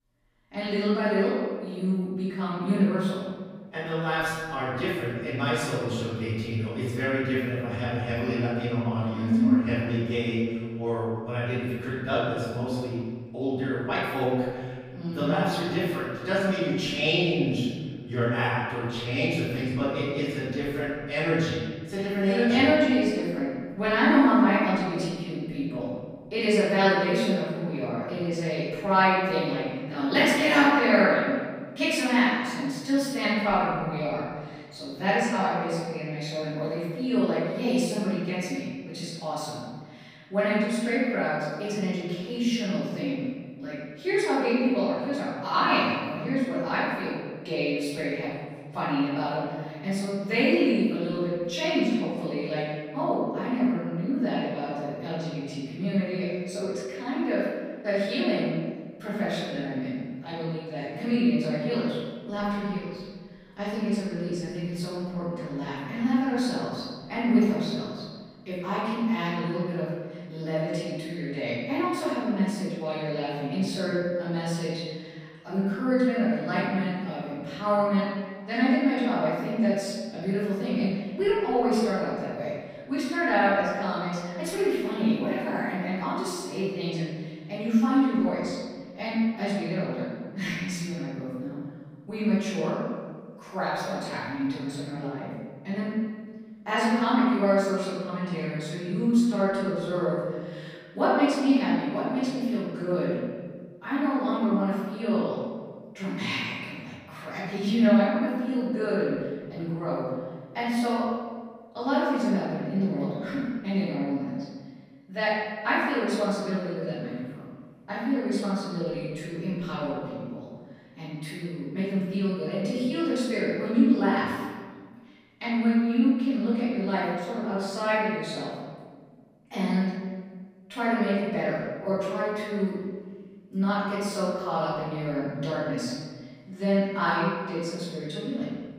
And little by little, you become universal. And the laughs are different. In my solo show, Tino, it's very different. If I have a heavily Latino audience, mm-hmm. or heavily gay, or when I did it at the Kirk Douglas, mostly older white folk, mm-hmm. the laughs are different. It doesn't mean you change your act or change the things, but it is a different energy. It's a different energy. The energy is different when I'm among my LGBTQ people. It is a validation of who we are. It is a pride thing. Like now, let's get out there and kick some ass and still stand proud in who we are so that is how i basically end my show and or they feel like yay somebody gets me which is awesome when i do straight crowds it's an educational thing like here's how gay people are here's how i am or here's what i feel gay and straight have funny about them and so they leave a little bit changed hopefully like oh i never knew that about the lgbt community so it's kind of the healing profession that i'm in i believe that comedians are healers laughter heals i think it's a release i think it's so important to laugh and laugh at ourselves and with ourselves if i can add a little bit of levity to your day and also have a message while you're laughing insert a message of encouragement of enlightenment of empowerment then i did my job i think that's a beautiful thing and we don't always start out that way we start out as comics i just want to be funny whatever and, and i'll just say things and and you find your voice and as we get older, as you and I both know, we mature, crap starts happening to us in our life. And then as a comic, you are a social commentator, and so you start to observe what makes me happy, what makes me feel good. I no longer want to feel dramatic and like crappy, you know, I want to feel good and and grow. And so a lot of things have happened in the world and in our own lives that I feel a responsibility with that microphone. I feel a responsibility to empower people and to make them feel good and to heal their spirit. When you laugh and when you can look at your life sort of outside of yourself and try to make it better or try to not get so caught up in your darkness, then I did some spiritual healing.